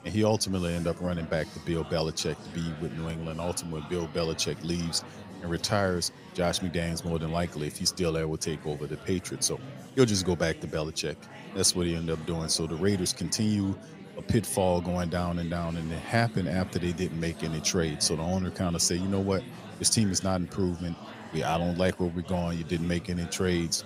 And He ultimately end up running back to Bill Belichick to be with New England. Ultimately, Bill Belichick leaves and retires. Josh McDaniels more than likely, if he's still there, will take over the Patriots. So he'll just go back to Belichick. That's what he ended up doing. So the Raiders continue a pitfall going down and down, and it happened after they didn't make any trades. So the owner kind of say, "You know what? This team is not improving. We I don't like where we're going. You didn't make any trades